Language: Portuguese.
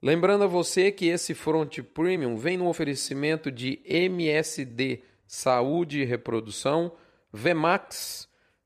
Lembrando a você que esse front premium vem no oferecimento de MSD Saúde e Reprodução, Vemax,